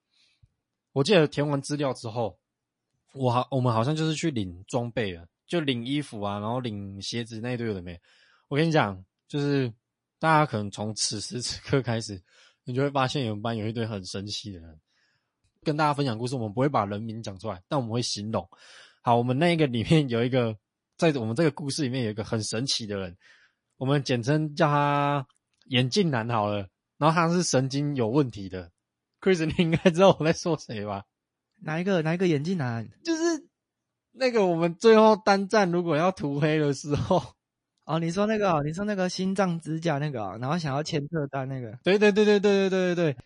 我记得填完资料之后，我好，我们好像就是去领装备了，就领衣服啊，然后领鞋子那一堆有没有？我跟你讲，就是大家可能从此时此刻开始，你就会发现我们班有一堆很神奇的人。跟大家分享故事，我们不会把人名讲出来，但我们会形容。好，我们那一个里面有一个，在我们这个故事里面有一个很神奇的人，我们简称叫他眼镜男好了。然后他是神经有问题的。Chris，你应该知道我在说谁吧？哪一个？哪一个眼镜男？就是那个我们最后单战如果要涂黑的时候，哦，你说那个、哦，你说那个心脏支架那个、哦、然后想要牵扯到那个，對,对对对对对对对对